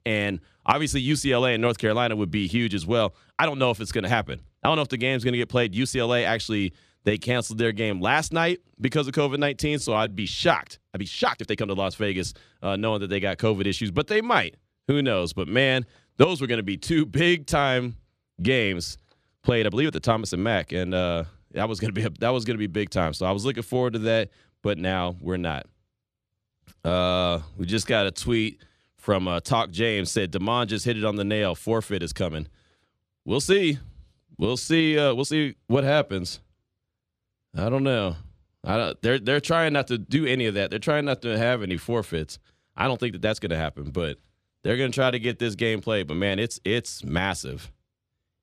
and. Obviously, UCLA and North Carolina would be huge as well. I don't know if it's going to happen. I don't know if the game's going to get played. UCLA, actually, they canceled their game last night because of COVID-19, so I'd be shocked. I'd be shocked if they come to Las Vegas uh, knowing that they got COVID issues, but they might. Who knows? But, man, those were going to be two big-time games played, I believe, at the Thomas and Mac, and uh, that was going to be big time. So I was looking forward to that, but now we're not. Uh, we just got a tweet. From uh, Talk James said, "Demond just hit it on the nail. Forfeit is coming. We'll see. We'll see. Uh, we'll see what happens. I don't know. I don't. They're they're trying not to do any of that. They're trying not to have any forfeits. I don't think that that's going to happen. But they're going to try to get this game played. But man, it's it's massive.